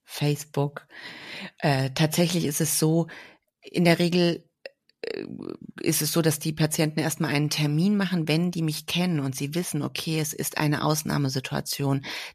Facebook. Äh, tatsächlich ist es so... In der Regel ist es so, dass die Patienten erstmal einen Termin machen. Wenn die mich kennen und sie wissen, okay, es ist eine Ausnahmesituation,